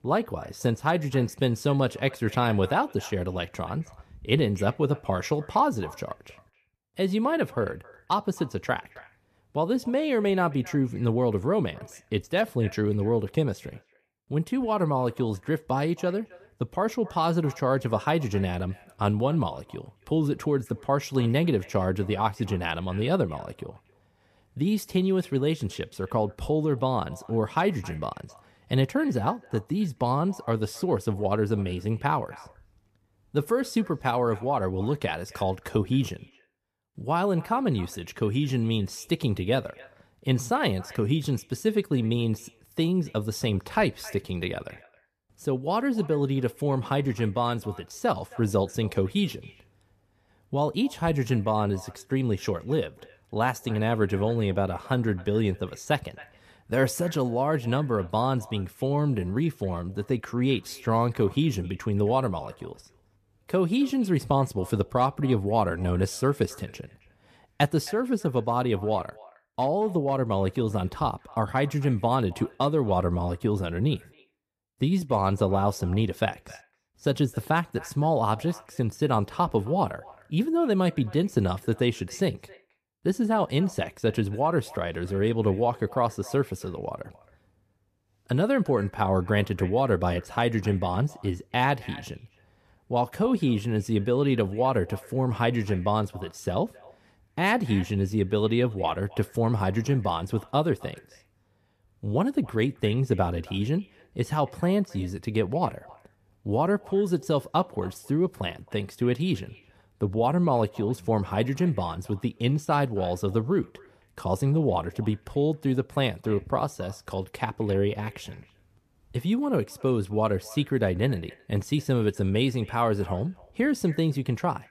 Likewise, since hydrogen spends so much extra time without the shared electrons, it ends up with a partial positive charge. As you might have heard, opposites attract. While this may or may not be true in the world of romance, it's definitely true in the world of chemistry. When two water molecules drift by each other, the partial positive charge of a hydrogen atom on one molecule pulls it towards the partially negative charge of the oxygen atom on the other molecule. These tenuous relationships are called polar bonds or hydrogen bonds, and it turns out that these bonds are the source of water's amazing powers. The first superpower of water we'll look at is called cohesion. While in common usage, cohesion means sticking together, in science, cohesion specifically means things of the same type sticking together. So, water's ability to form hydrogen bonds with itself results in cohesion. While each hydrogen bond is extremely short lived, lasting an average of only about a hundred billionth of a second, there are such a large number of bonds being formed and reformed that they create strong cohesion between the water molecules. Cohesion is responsible for the property of water known as surface tension. At the surface of a body of water, all of the water molecules on top are hydrogen bonded to other water molecules underneath. These bonds allow some neat effects, such as the fact that small objects can sit on top of water, even though they might be dense enough that they should sink. This is how insects such as water striders are able to walk across the surface of the water. Another important power granted to water by its hydrogen bonds is adhesion. While cohesion is the ability of water to form hydrogen bonds with itself, adhesion is the ability of water to form hydrogen bonds with other things. One of the great things about adhesion is how plants use it to get water. Water pulls itself upwards through a plant thanks to adhesion. The water molecules form hydrogen bonds with the inside walls of the root, causing the water to be pulled through the plant through a process called capillary action. If you want to expose water's secret identity and see some of its amazing powers at home, here are some things you can try.